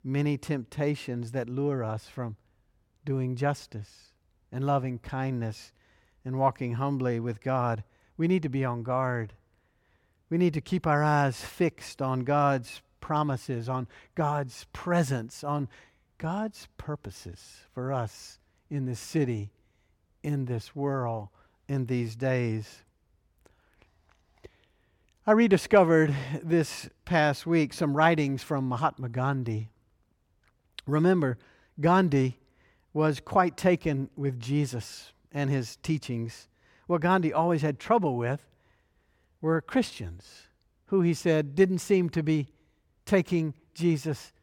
many temptations that lure us from doing justice and loving kindness. And walking humbly with God, we need to be on guard. We need to keep our eyes fixed on God's promises, on God's presence, on God's purposes for us in this city, in this world, in these days. I rediscovered this past week some writings from Mahatma Gandhi. Remember, Gandhi was quite taken with Jesus. And his teachings. What Gandhi always had trouble with were Christians who he said didn't seem to be taking Jesus'